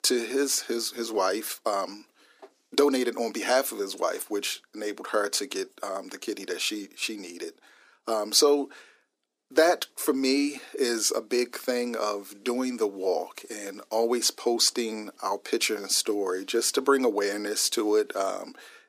to his his his wife um Donated on behalf of his wife, which enabled her to get um, the kitty that she, she needed. Um, so, that for me is a big thing of doing the walk and always posting our picture and story just to bring awareness to it um,